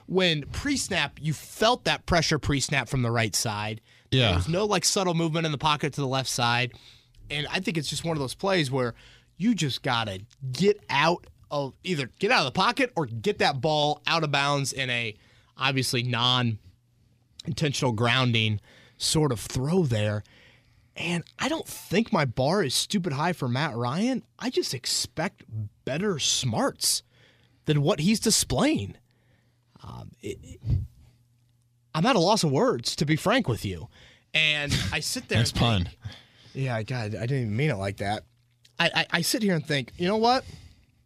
when pre snap you felt that pressure pre snap from the right side yeah there's no like subtle movement in the pocket to the left side and i think it's just one of those plays where you just gotta get out of either get out of the pocket or get that ball out of bounds in a obviously non intentional grounding sort of throw there and I don't think my bar is stupid high for Matt Ryan. I just expect better smarts than what he's displaying. Um, it, it, I'm at a loss of words, to be frank with you. And I sit there and think... That's pun. Yeah, God, I didn't even mean it like that. I, I, I sit here and think, you know what?